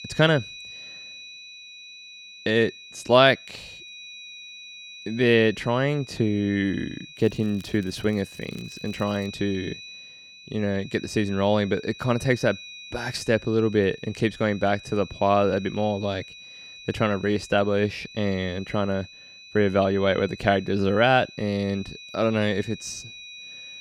it's kind of it's like they're trying to get into the swing of things and trying to, you know, get the season rolling, but it kind of takes that back step a little bit and keeps going back to the pile a bit more. Like they're trying to reestablish and trying to reevaluate where the characters are at. And I don't know if it's,